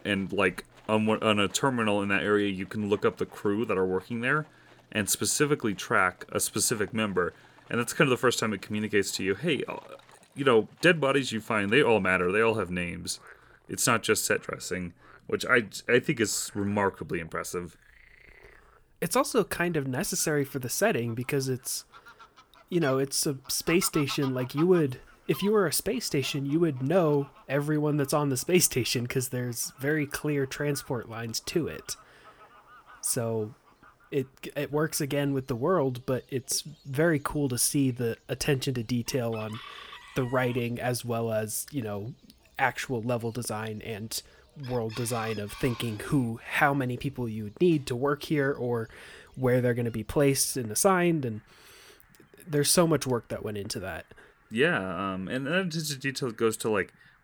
and like on on a terminal in that area you can look up the crew that are working there and specifically track a specific member and that's kind of the first time it communicates to you hey you know dead bodies you find they all matter they all have names it's not just set dressing which i i think is remarkably impressive it's also kind of necessary for the setting because it's you know it's a space station like you would if you were a space station, you would know everyone that's on the space station cuz there's very clear transport lines to it. So it it works again with the world, but it's very cool to see the attention to detail on the writing as well as, you know, actual level design and world design of thinking who, how many people you'd need to work here or where they're going to be placed and assigned and there's so much work that went into that. Yeah, um, and that detail goes to like